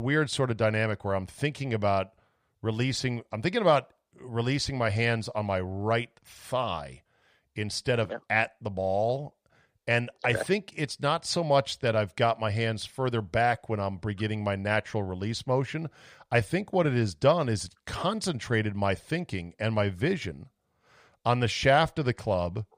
weird sort of dynamic where I'm thinking about releasing, I'm thinking about releasing my hands on my right thigh instead of okay. at the ball. And okay. I think it's not so much that I've got my hands further back when I'm beginning my natural release motion. I think what it has done is it concentrated my thinking and my vision on the shaft of the club